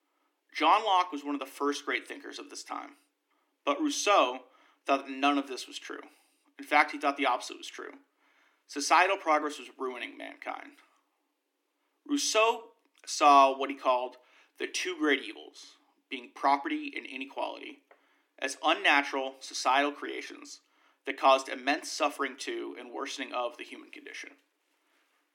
John Locke was one of the first great thinkers of this time, but Rousseau thought that none of this was true. In fact, he thought the opposite was true. Societal progress was ruining mankind. Rousseau saw what he called the two great evils, being property and inequality, as unnatural societal creations that caused immense suffering to and worsening of the human condition.